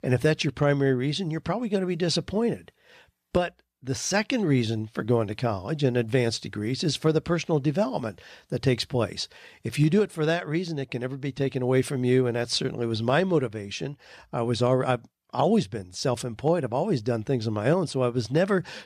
And if that's your primary reason, you're probably going to be disappointed. But the second reason for going to college and advanced degrees is for the personal development that takes place. If you do it for that reason, it can never be taken away from you. And that certainly was my motivation. I was, al- I've always been self-employed. I've always done things on my own. So I was never